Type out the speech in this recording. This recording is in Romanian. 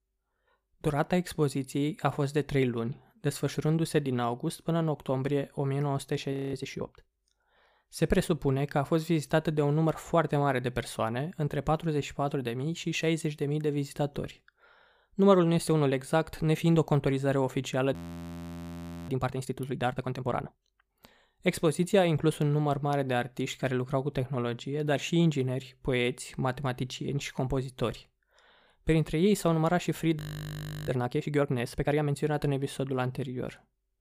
Durata expoziției a fost de trei luni, desfășurându-se din august până în octombrie 1968. Se presupune că a fost vizitată de un număr foarte mare de persoane, între 44.000 și 60.000 de vizitatori. Numărul nu este unul exact, nefiind o contorizare oficială din partea Institutului de Artă Contemporană. Expoziția a inclus un număr mare de artiști care lucrau cu tehnologie, dar și ingineri, poeți, matematicieni și compozitori. Printre ei s-au numărat și Frieder Nache și Georg Ness, pe care i-am menționat în episodul anterior,